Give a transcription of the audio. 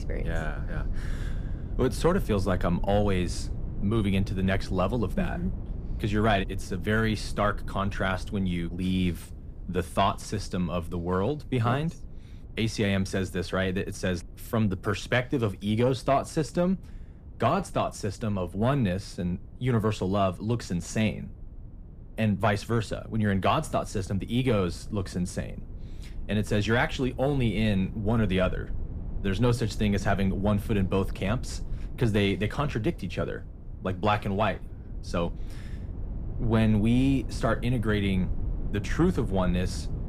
Yeah. Yeah. Well, it sort of feels like I'm always moving into the next level of that. Because mm-hmm. you're right. It's a very stark contrast when you leave the thought system of the world behind. Yes. ACIM says this right. It says from the perspective of ego's thought system, God's thought system of oneness and universal love looks insane, and vice versa. When you're in God's thought system, the ego's looks insane, and it says you're actually only in one or the other. There's no such thing as having one foot in both camps because they they contradict each other like black and white. So when we start integrating the truth of oneness,